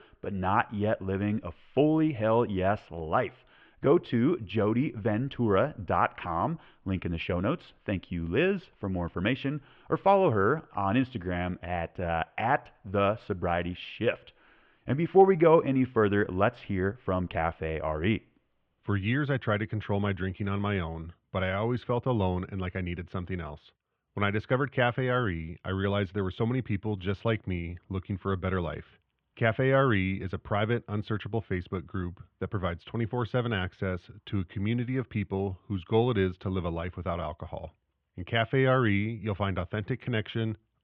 but not yet living a fully hell yes life. Go to JodyVentura.com, link in the show notes. Thank you, Liz, for more information, or follow her on Instagram at, uh, at The Sobriety Shift. And before we go any further, let's hear from Cafe RE. For years, I tried to control my drinking on my own, but I always felt alone and like I needed something else. When I discovered Cafe RE, I realized there were so many people just like me looking for a better life. Cafe RE is a private, unsearchable Facebook group that provides 24 7 access to a community of people whose goal it is to live a life without alcohol. In Cafe RE, you'll find authentic connection,